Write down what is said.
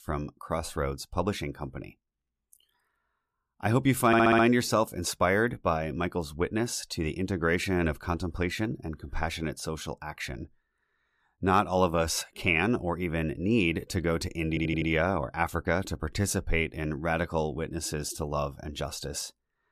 from Crossroads Publishing Company. I hope you find yourself inspired by Michael's witness to the integration of contemplation and compassionate social action. Not all of us can or even need to go to India or Africa to participate in radical witnesses to love and justice.